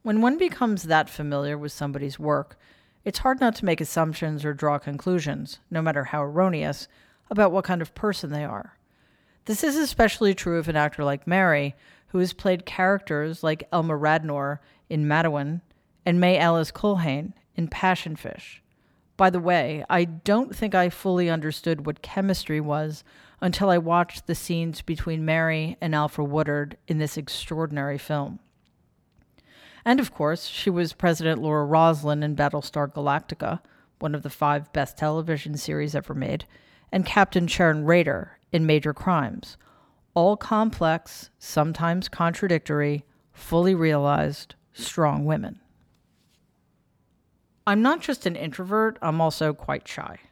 when one becomes that familiar with somebody's work, it's hard not to make assumptions or draw conclusions, no matter how erroneous, about what kind of person they are. This is especially true of an actor like Mary, who has played characters like Elma Radnor in Madouin, and May Alice Colhane in Passionfish. By the way, I don't think I fully understood what chemistry was until I watched the scenes between Mary and Alfred Woodard in this extraordinary film. And of course, she was President Laura Roslin in Battlestar Galactica, one of the five best television series ever made, and Captain Sharon Rader in Major Crimes. All complex, sometimes contradictory, fully realized, strong women. I'm not just an introvert, I'm also quite shy.